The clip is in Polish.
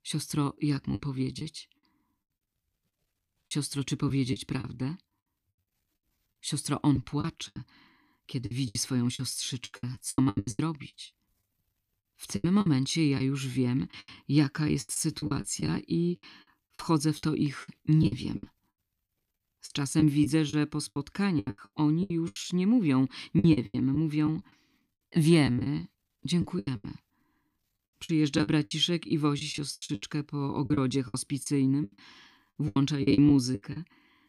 Siostro, jak mu powiedzieć? Siostro, czy powiedzieć prawdę? Siostro, on płacze, kiedy widzi swoją siostrzyczkę, co mamy zrobić. W tym momencie ja już wiem, jaka jest sytuacja i wchodzę w to ich nie wiem. Z czasem widzę, że po spotkaniach oni już nie mówią nie wiem mówią wiemy, dziękujemy. Przyjeżdża braciszek i wozi siostrzyczkę po ogrodzie hospicyjnym, włącza jej muzykę,